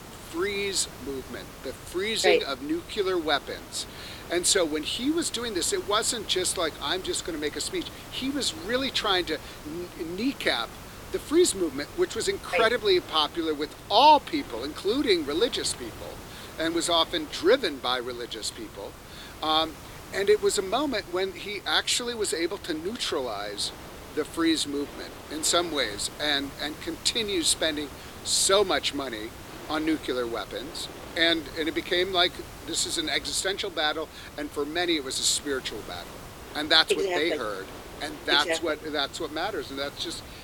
Freeze movement, the freezing right. of nuclear weapons. And so when he was doing this, it wasn't just like, I'm just going to make a speech. He was really trying to n- kneecap the freeze movement, which was incredibly right. popular with all people, including religious people, and was often driven by religious people. Um, and it was a moment when he actually was able to neutralize the freeze movement in some ways and and continues spending so much money on nuclear weapons and and it became like this is an existential battle and for many it was a spiritual battle and that's exactly. what they heard and that's exactly. what that's what matters and that's just